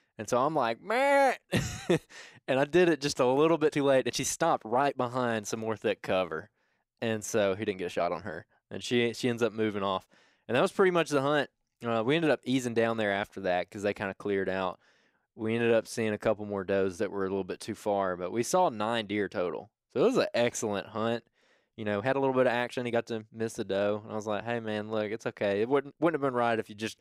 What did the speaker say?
And so I'm like, man, and I did it just a little bit too late. And she stopped right behind some more thick cover. And so he didn't get a shot on her. And she, she ends up moving off. And that was pretty much the hunt. Uh, we ended up easing down there after that because they kind of cleared out. We ended up seeing a couple more does that were a little bit too far, but we saw nine deer total. So it was an excellent hunt, you know, had a little bit of action. He got to miss a doe and I was like, Hey man, look, it's okay. It wouldn't, wouldn't have been right. If you just